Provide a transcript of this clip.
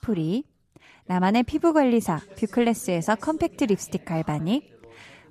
나만의 피부관리사 뷰클래스에서 컴팩트 립스틱 갈바닉